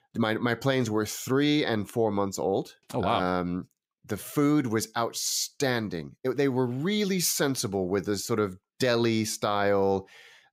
My my planes were three and four months old. Oh wow! Um, the food was outstanding. It, they were really sensible with the sort of deli style uh,